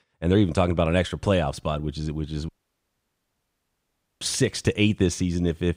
and they're even talking about an extra playoff spot which is which is six to eight this season if